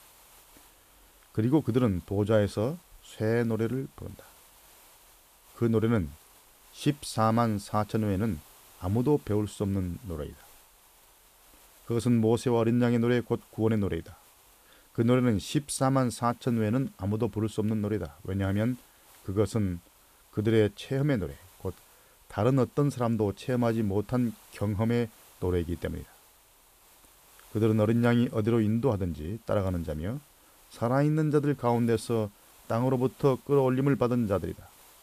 그리고 그들은 보좌에서 쇠 노래를 부른다. 그 노래는 14만 4천 회에는 아무도 배울 수 없는 노래이다. 그것은 모세와 어린 양의 노래, 곧 구원의 노래이다. 그 노래는 14만 4천 회에는 아무도 부를 수 없는 노래다. 왜냐하면 그것은 그들의 체험의 노래, 곧 다른 어떤 사람도 체험하지 못한 경험의 노래이기 때문이다. 그들은 어린 양이 어디로 인도하든지 따라가는 자며, 살아있는 자들 가운데서 땅으로부터 끌어올림을 받은 자들이다.